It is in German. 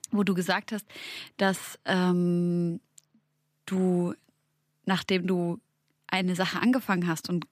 wo du gesagt hast, dass ähm, du, nachdem du eine Sache angefangen hast und